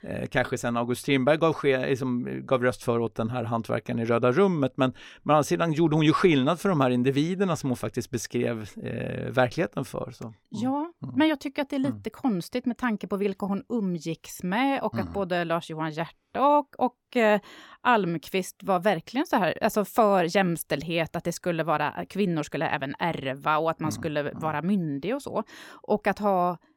kanske sen August Strindberg gav, gav röst för åt den här hantverkaren i Röda rummet, men å andra sidan gjorde hon ju skillnad för de här individerna som hon faktiskt beskrev eh, verkligheten för. Så, mm. Ja, men jag tycker att det är lite mm. konstigt med tanke på vilka hon umgicks med och att mm. både Lars Johan Hierta och, och och var verkligen så här, alltså för jämställdhet, att det skulle vara, att kvinnor skulle även ärva och att man mm, skulle mm. vara myndig och så. Och att ha,